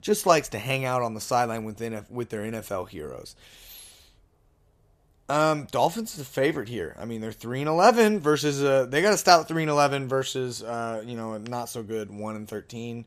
just likes to hang out on the sideline with, NF- with their NFL heroes. Um, Dolphins is a favorite here. I mean, they're three and eleven versus—they uh, got a stout three and eleven versus uh, you know a not so good one and thirteen